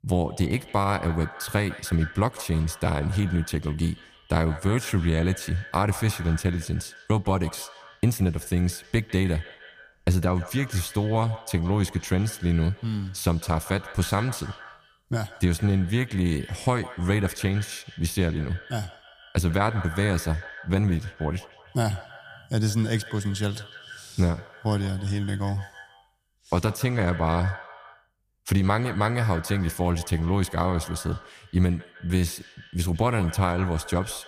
hvor det ikke bare er Web3 som i blockchains, der er en helt ny teknologi. Der er jo virtual reality, artificial intelligence, robotics, internet of things, big data. Altså der er jo virkelig store teknologiske trends lige nu, mm. som tager fat på samme tid. Ja. Det er jo sådan en virkelig høj rate of change, vi ser lige nu. Ja. Altså verden bevæger sig vanvittigt hurtigt. Ja er det sådan eksponentielt ja. hurtigere, det hele der går. Og der tænker jeg bare, fordi mange, mange har jo tænkt i forhold til teknologisk arbejdsløshed, jamen hvis, hvis robotterne tager alle vores jobs,